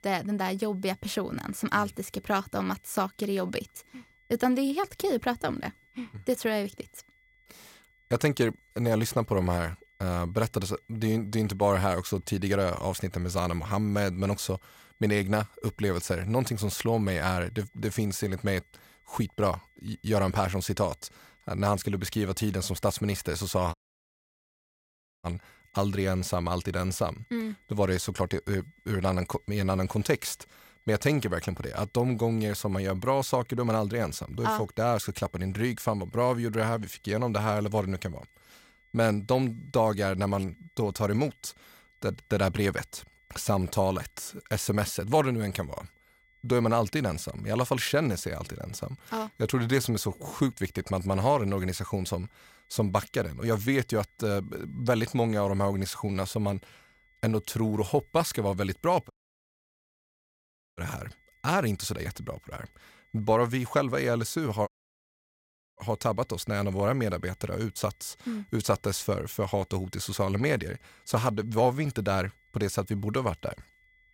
den där jobbiga personen som alltid ska prata om att saker är jobbigt. Mm. Utan det är helt kul att prata om det. Mm. Det tror jag är viktigt. Jag tänker när jag lyssnar på de här eh, berättelserna. Det är inte bara det här också tidigare avsnitten med och Mohamed. Men också mina egna upplevelser. Någonting som slår mig är, det, det finns enligt mig ett skitbra Göran Persson-citat. När han skulle beskriva tiden som statsminister så sa han aldrig ensam, alltid ensam. Mm. Då var det såklart i, en annan, i en annan kontext. Men jag tänker verkligen på det, att de gånger som man gör bra saker, då är man aldrig ensam. Då är ja. folk där och ska klappa din rygg. Fan vad bra vi gjorde det här, vi fick igenom det här, eller vad det nu kan vara. Men de dagar när man då tar emot det, det där brevet, samtalet, SMSet vad det nu än kan vara, då är man alltid ensam. I alla fall känner sig alltid ensam. Ja. Jag tror det är det som är så sjukt viktigt med att man har en organisation som, som backar den. Och jag vet ju att eh, väldigt många av de här organisationerna som man ändå tror och hoppas ska vara väldigt bra på det här, är inte så där jättebra på det här. Bara vi själva i LSU har, har tabbat oss när en av våra medarbetare utsatts, mm. utsattes för, för hat och hot i sociala medier, så hade, var vi inte där på det sätt vi borde ha varit där.